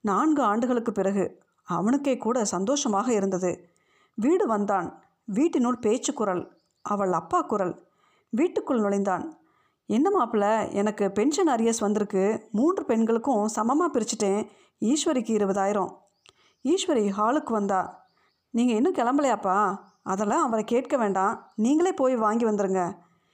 நான்கு ஆண்டுகளுக்கு பிறகு அவனுக்கே கூட சந்தோஷமாக இருந்தது வீடு வந்தான் வீட்டினுள் பேச்சு குரல் அவள் அப்பா குரல் வீட்டுக்குள் நுழைந்தான் என்ன மாப்பிள்ள எனக்கு பென்ஷன் அரியஸ் வந்திருக்கு மூன்று பெண்களுக்கும் சமமாக பிரிச்சிட்டேன் ஈஸ்வரிக்கு இருபதாயிரம் ஈஸ்வரி ஹாலுக்கு வந்தா நீங்கள் இன்னும் கிளம்பலையாப்பா அதெல்லாம் அவரை கேட்க வேண்டாம் நீங்களே போய் வாங்கி வந்துருங்க